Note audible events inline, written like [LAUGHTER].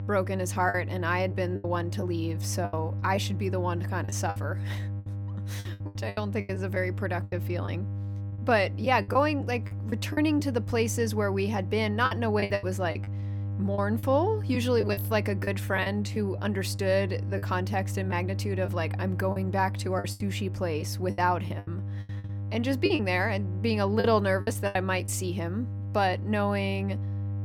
broken his heart and I had been the one to leave, so I should be the one to kind of suffer. [LAUGHS] Which I don't think is a very productive feeling. But yeah, going, like returning to the places where we had been, not in a way that was like mournful, usually with like a good friend who understood the context and magnitude of like, I'm going back to our sushi place without him. And just being there and being a little nervous that I might see him, but knowing